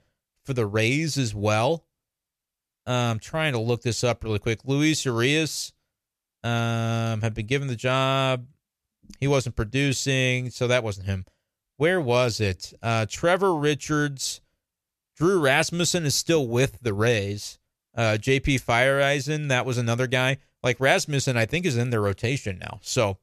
for the Rays as well. I'm um, trying to look this up really quick. Luis Arias um had been given the job. He wasn't producing, so that wasn't him. Where was it? Uh Trevor Richards, Drew Rasmussen is still with the Rays. Uh JP Fireizen, that was another guy. Like Rasmussen, I think, is in their rotation now. So